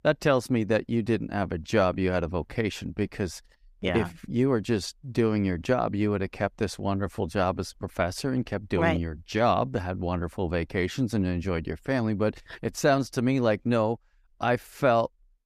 That tells me that you didn't have a job, you had a vocation. Because yeah. if you were just doing your job, you would have kept this wonderful job as a professor and kept doing right. your job, had wonderful vacations and enjoyed your family. But it sounds to me like, no, I felt